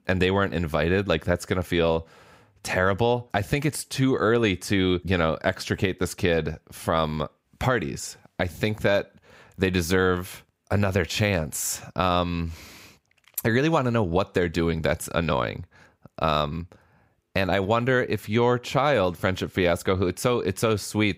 and they weren't invited? Like that's going to feel terrible. I think it's too early to, you know, extricate this kid from parties. I think that they deserve another chance. Um I really want to know what they're doing. That's annoying, um, and I wonder if your child friendship fiasco. Who it's so it's so sweet